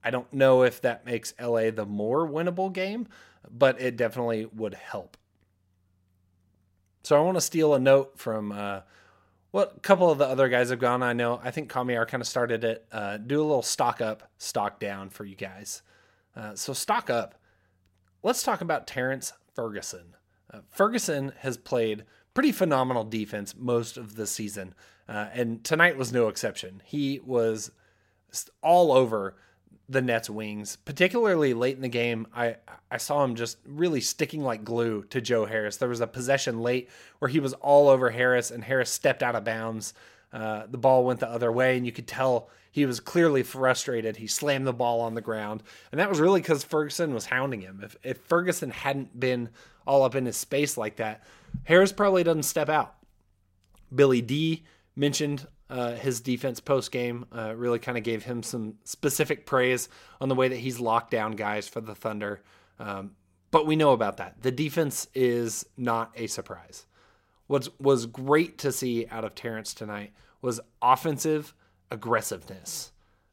I don't know if that makes LA the more winnable game, but it definitely would help. So, I want to steal a note from uh, what a couple of the other guys have gone. I know I think Kamiar kind of started it. Uh, do a little stock up, stock down for you guys. Uh, so, stock up, let's talk about Terrence Ferguson. Uh, Ferguson has played pretty phenomenal defense most of the season, uh, and tonight was no exception. He was all over. The Nets' wings, particularly late in the game, I I saw him just really sticking like glue to Joe Harris. There was a possession late where he was all over Harris, and Harris stepped out of bounds. Uh, the ball went the other way, and you could tell he was clearly frustrated. He slammed the ball on the ground, and that was really because Ferguson was hounding him. If if Ferguson hadn't been all up in his space like that, Harris probably doesn't step out. Billy D mentioned. Uh, his defense post game uh, really kind of gave him some specific praise on the way that he's locked down guys for the Thunder. Um, but we know about that. The defense is not a surprise. What was great to see out of Terrence tonight was offensive aggressiveness.